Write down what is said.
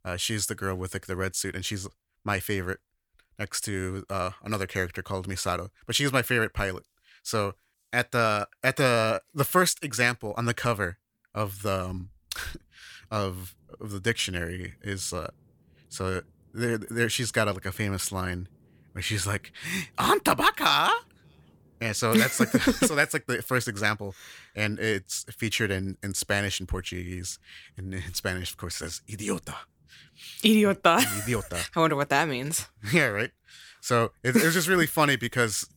uh, she's the girl with like, the red suit and she's my favorite next to uh, another character called Misato, but she's my favorite pilot. So at the, at the, the first example on the cover of the, um, of, of the dictionary is, uh, so there, there, she's got a, like a famous line where she's like, An tabaca? And so that's like, the, so that's like the first example and it's featured in, in Spanish and Portuguese and in Spanish, of course, it says idiota. Idiota. Idiota. I wonder what that means. Yeah, right. So It it's just really funny because